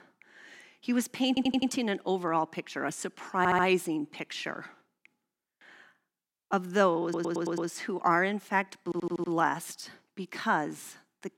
he was painting an overall picture, a surprising picture of those who are, in fact, blessed because the